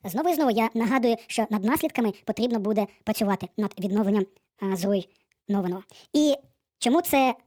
Знову і знову я нагадую, що над наслідками потрібно буде працювати над відновленням зруйнованого. І чому це